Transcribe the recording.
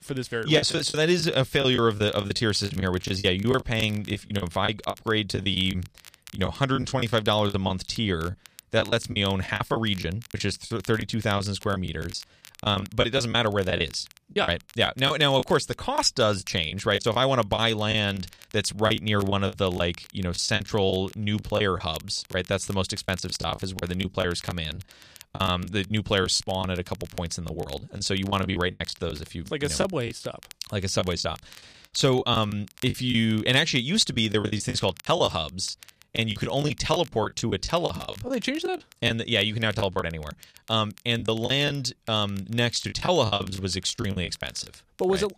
for this very reason yeah way. so so that is a failure of the of the tier system here which is yeah you are paying if you know if i upgrade to the you know, 125 dollars a month tier that lets me own half a region, which is 32,000 square meters. Um, but it doesn't matter where that is, yeah. right? Yeah. Now, now of course the cost does change, right? So if I want to buy land that's right near one of the like you know central new player hubs, right? That's the most expensive stuff. Is where the new players come in. Um, the new players spawn at a couple points in the world, and so you want to be right next to those. If you it's like a you know, subway stop, like a subway stop. So um, if you and actually it used to be there were these things called tele hubs. And you could only teleport to a telehub. Oh, they changed that. And yeah, you can now teleport anywhere. Um, and the land um, next to telehubs was extremely expensive. But was right?